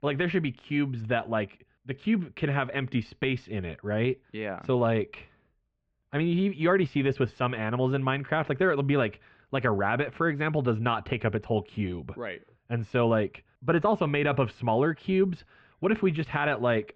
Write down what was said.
like there should be cubes that like the cube can have empty space in it right yeah so like i mean you, you already see this with some animals in minecraft like there it'll be like like a rabbit for example does not take up its whole cube right and so like but it's also made up of smaller cubes what if we just had it like